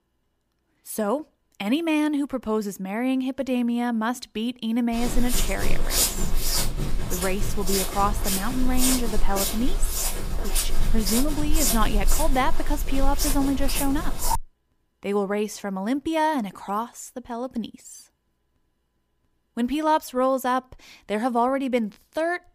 So, any man who proposes marrying Hippodamia must beat Enemaus in a chariot race. The race will be across the mountain range of the Peloponnese. Which presumably is not yet called that because Pelops has only just shown up. They will race from Olympia and across the Peloponnese. When Pelops rolls up, there have already been